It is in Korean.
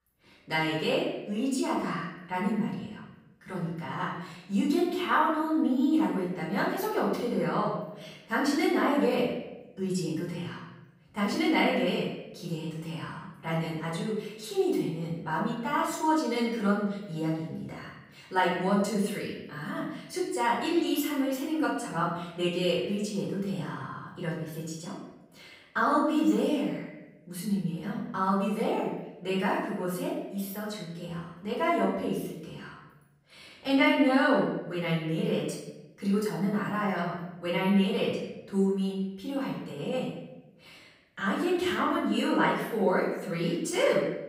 나에게 의지하다. 라는 말이에요. 그러니까, you can count on me 라고 했다면 해석이 어떻게 돼요? 당신은 나에게 의지해도 돼요. 당신은 나에게 기대해도 돼요. 라는 아주 힘이 되는, 마음이 따수워지는 그런 이야기입니다. Like 1, 2, 3. 숫자 1, 2, 3을 세는 것처럼 내게 의지해도 돼요. 이런 메시지죠. I'll be there. 무슨 의미예요? I'll be there. 내가 그곳에 있어 줄게요. 내가 옆에 있을게요. And I know when I need it. 그리고 저는 알아요. When I need it. 도움이 필요할 때. I can count on you like